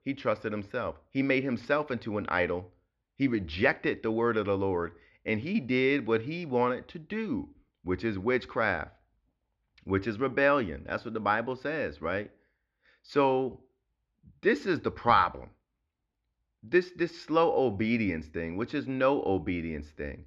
He trusted himself. He made himself into an idol, he rejected the word of the Lord. And he did what he wanted to do, which is witchcraft, which is rebellion. That's what the Bible says, right? So this is the problem. This this slow obedience thing, which is no obedience thing.